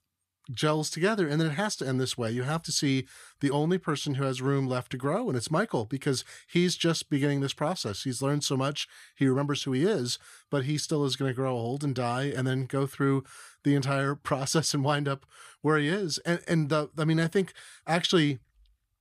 Gels together, and then it has to end this way. You have to see the only person who has room left to grow, and it's Michael because he's just beginning this process. He's learned so much. He remembers who he is, but he still is going to grow old and die, and then go through the entire process and wind up where he is. And and the, I mean, I think actually